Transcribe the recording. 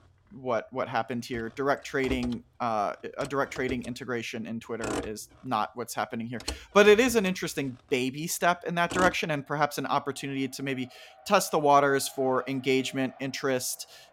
what what happened here direct trading uh a direct trading integration in twitter is not what's happening here but it is an interesting baby step in that direction and perhaps an opportunity to maybe test the waters for engagement interest